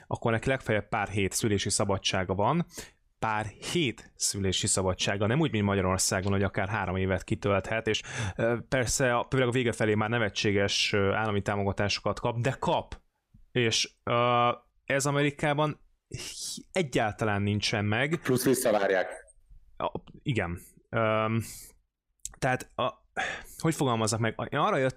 akkor neki legfeljebb pár hét szülési szabadsága van, pár hét szülési szabadsága, nem úgy, mint Magyarországon, hogy akár három évet kitölthet, és persze a, a vége felé már nevetséges állami támogatásokat kap, de kap. És uh, ez Amerikában egyáltalán nincsen meg. A plusz visszavárják. Uh, igen. Um, tehát uh, hogy fogalmazzak meg? Én arra